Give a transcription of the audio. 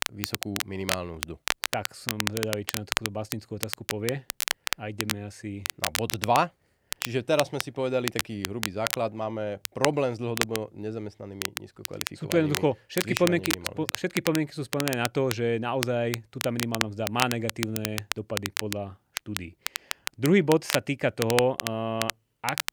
vysokú minimálnu vzdu? Tak som zvedavý, čo na takúto básnickú otázku povie. A ideme asi na bod 2. Čiže teraz sme si povedali taký hrubý základ. Máme problém s dlhodobo nezamestnanými, nízko kvalifikovanými. Sú to všetky podmienky, spo, všetky podmienky sú splnené na to, že naozaj tu tá minimálna vzda má negatívne dopady podľa štúdí. Druhý bod sa týka toho,